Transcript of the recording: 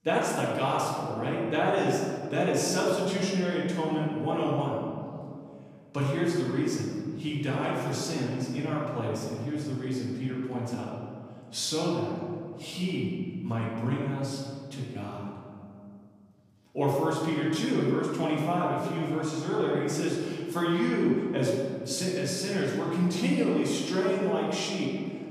that's the gospel, right? That is, that is substitutionary atonement 101. But here's the reason He died for sins in our place. And here's the reason Peter points out so that He might bring us to God. Or 1 Peter 2, in verse 25, a few verses earlier, he says, For you, as, as sinners, were continually straying like sheep.